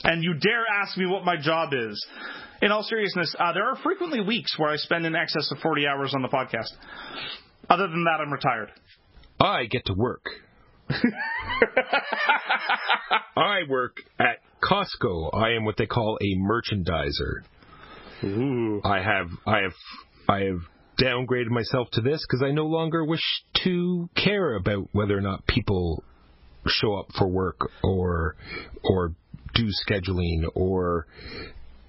And you dare ask me what my job is. In all seriousness, uh, there are frequently weeks where I spend in excess of 40 hours on the podcast. Other than that, I'm retired. I get to work. I work. At Costco, I am what they call a merchandiser. Ooh. I have, I have, I have downgraded myself to this because I no longer wish to care about whether or not people show up for work or or do scheduling or